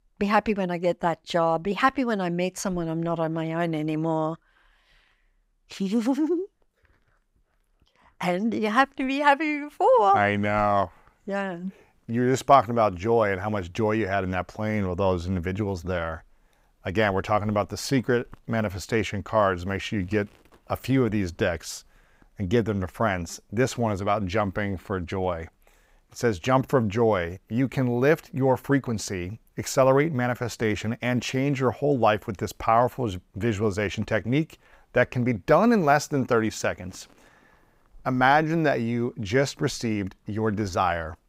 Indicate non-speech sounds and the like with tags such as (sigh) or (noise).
be happy when I get that job be happy when I meet someone I'm not on my own anymore (laughs) and you have to be happy before I know yeah you're just talking about joy and how much joy you had in that plane with those individuals there again we're talking about the secret manifestation cards make sure you get a few of these decks. And give them to friends. This one is about jumping for joy. It says, Jump for joy. You can lift your frequency, accelerate manifestation, and change your whole life with this powerful visualization technique that can be done in less than 30 seconds. Imagine that you just received your desire